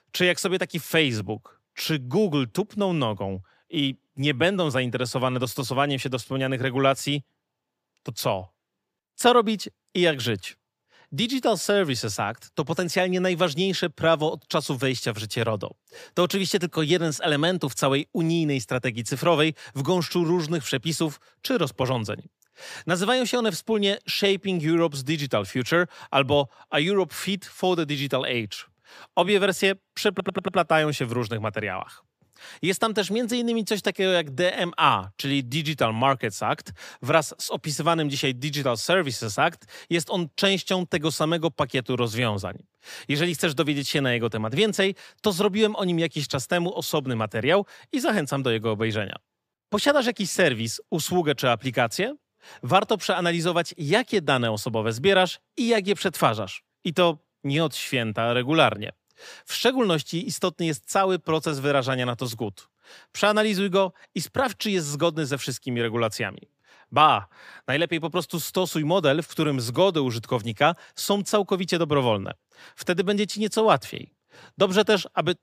czy jak sobie taki Facebook czy Google tupną nogą i nie będą zainteresowane dostosowaniem się do wspomnianych regulacji, to co? Co robić i jak żyć? Digital Services Act to potencjalnie najważniejsze prawo od czasu wejścia w życie RODO. To oczywiście tylko jeden z elementów całej unijnej strategii cyfrowej w gąszczu różnych przepisów czy rozporządzeń. Nazywają się one wspólnie Shaping Europe's Digital Future albo A Europe Fit for the Digital Age. Obie wersje przeplatają się w różnych materiałach. Jest tam też m.in. coś takiego jak DMA, czyli Digital Markets Act, wraz z opisywanym dzisiaj Digital Services Act jest on częścią tego samego pakietu rozwiązań. Jeżeli chcesz dowiedzieć się na jego temat więcej, to zrobiłem o nim jakiś czas temu osobny materiał i zachęcam do jego obejrzenia. Posiadasz jakiś serwis, usługę czy aplikację? Warto przeanalizować, jakie dane osobowe zbierasz i jak je przetwarzasz, i to nie od święta regularnie. W szczególności istotny jest cały proces wyrażania na to zgód. Przeanalizuj go i sprawdź, czy jest zgodny ze wszystkimi regulacjami. Ba! Najlepiej po prostu stosuj model, w którym zgody użytkownika są całkowicie dobrowolne. Wtedy będzie ci nieco łatwiej. Dobrze też, aby